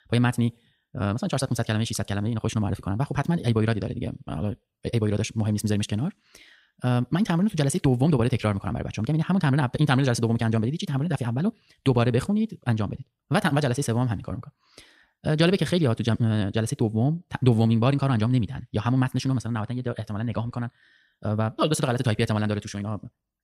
پای متنی مثلا 400 500 کلمه 600 کلمه اینا خودشون رو معرفی کنن و خب حتما ای رادی داره دیگه حالا ای مهم نیست میذاریمش کنار من این تمرین رو تو جلسه دوم دوباره تکرار میکنم برای بچه‌ها میگم این همون تمرین این تمرین جلسه دوم که انجام بدید چی تمرین دفعه اولو دوباره بخونید انجام بدید و و جلسه سوم هم همین کارو میکنم جالبه که خیلی ها تو جلسه دوم دومین بار این کار رو انجام نمیدن یا همون متنشون رو مثلا نهایتا یه احتمالا نگاه میکنن و دوسته تا غلط تایپی احتمالا داره توش اینا